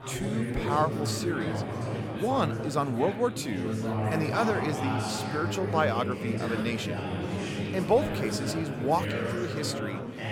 two powerful series one is on World War II, and the other is the spiritual biography of a nation in both cases he's walking through history